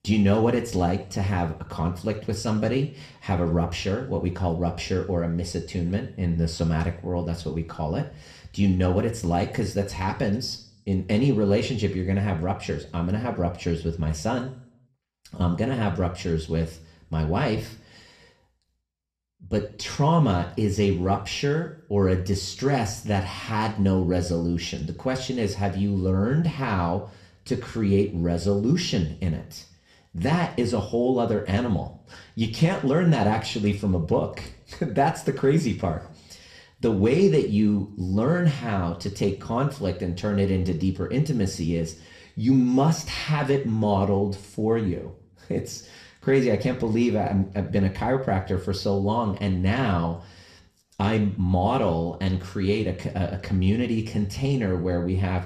Do you know what it's like to have a conflict with somebody, have a rupture, what we call rupture or a misattunement in the somatic world? That's what we call it. Do you know what it's like? Because that happens in any relationship, you're going to have ruptures. I'm going to have ruptures with my son, I'm going to have ruptures with my wife. But trauma is a rupture or a distress that had no resolution. The question is Have you learned how to create resolution in it? That is a whole other animal. You can't learn that actually from a book. That's the crazy part. The way that you learn how to take conflict and turn it into deeper intimacy is you must have it modeled for you it's crazy i can't believe I'm, i've been a chiropractor for so long and now i model and create a, a community container where we have